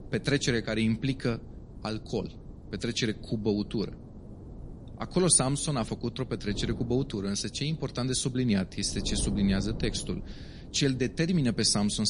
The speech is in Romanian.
petrecere care implică alcool, petrecere cu băutură. Acolo Samson a făcut o petrecere cu băutură, însă ce e important de subliniat este ce subliniază textul. Cel determină pe Samson